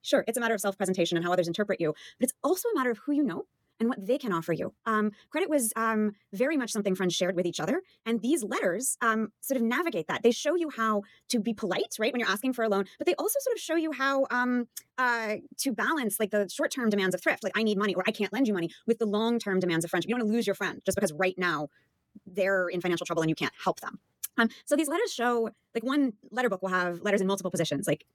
sure it's a matter of self-presentation and how others interpret you, but it's also a matter of who you know and what they can offer you. Um credit was um very much something friends shared with each other and these letters um sort of navigate that. They show you how to be polite right when you're asking for a loan but they also sort of show you how um, uh, to balance like the short-term demands of thrift like i need money or i can't lend you money with the long-term demands of friendship you don't want to lose your friend just because right now they're in financial trouble and you can't help them um, so these letters show like one letter book will have letters in multiple positions like